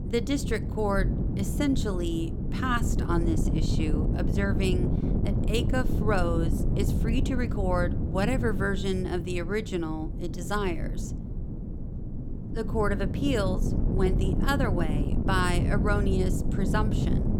The district court essentially passed on this issue, observing that Acuff Rose is free to record whatever version of the original it desires. The Court of Appeals went the other way by erroneous presumption.